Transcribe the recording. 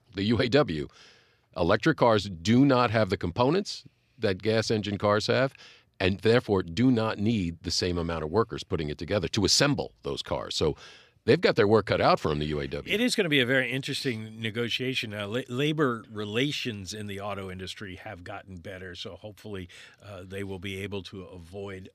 the UAW electric cars do not have the components that gas engine cars have, and therefore do not need the same amount of workers putting it together to assemble those cars. So they've got their work cut out from the UAW. It is going to be a very interesting negotiation. Uh, la- labor relations in the auto industry have gotten better, so hopefully uh, they will be able to avoid